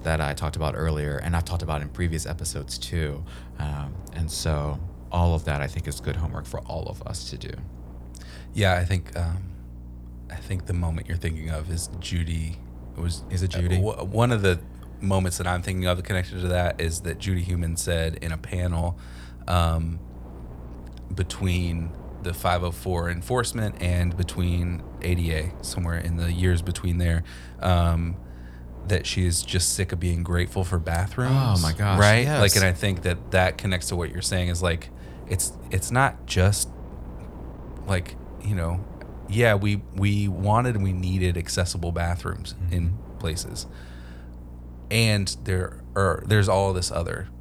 that i talked about earlier and i've talked about in previous episodes too um, and so all of that i think is good homework for all of us to do yeah i think um, i think the moment you're thinking of is judy it was is it judy uh, w- one of the moments that i'm thinking of connected to that is that judy human said in a panel um, between the 504 enforcement and between ada somewhere in the years between there um that she is just sick of being grateful for bathrooms oh my gosh. right yes. like and i think that that connects to what you're saying is like it's it's not just like you know yeah we we wanted and we needed accessible bathrooms mm-hmm. in places and there are there's all this other